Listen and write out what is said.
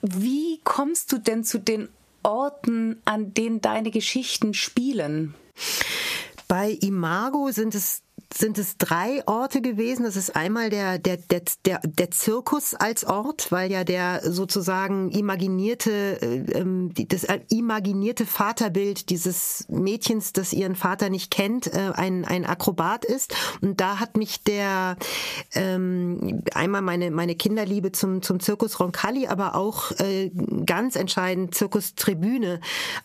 Wie kommst du denn zu den Orten, an denen deine Geschichten spielen? Bei Imago sind es sind es drei Orte gewesen das ist einmal der der der der Zirkus als Ort weil ja der sozusagen imaginierte das imaginierte Vaterbild dieses Mädchens das ihren Vater nicht kennt ein, ein Akrobat ist und da hat mich der einmal meine meine Kinderliebe zum zum Zirkus Roncalli aber auch ganz entscheidend Zirkus ein